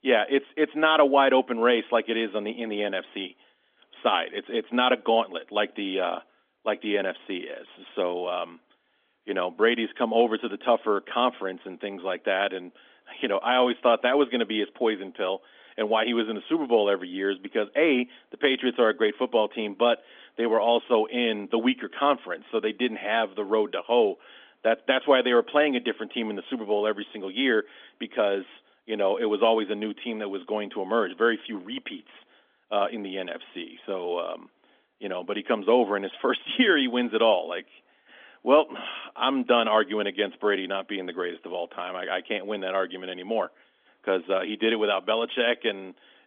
yeah, it's, it's not a wide open race like it is on the, in the NFC side. It's it's not a gauntlet like the uh like the NFC is. So um, you know, Brady's come over to the tougher conference and things like that. And, you know, I always thought that was gonna be his poison pill and why he was in the Super Bowl every year is because A, the Patriots are a great football team, but they were also in the weaker conference, so they didn't have the road to hoe. That that's why they were playing a different team in the Super Bowl every single year, because, you know, it was always a new team that was going to emerge. Very few repeats uh, in the NFC, so um, you know, but he comes over in his first year, he wins it all. Like, well, I'm done arguing against Brady not being the greatest of all time. I, I can't win that argument anymore because uh, he did it without Belichick and